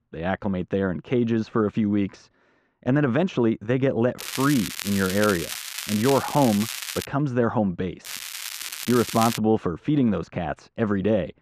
they acclimate there in cages for a few weeks. And then eventually they get let free in your area, and your home becomes their home base. You're responsible for feeding those cats every day.